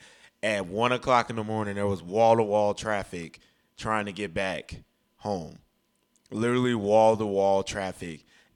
at one o'clock in the morning, there was wall to wall traffic trying to get back home. Literally, wall to wall traffic.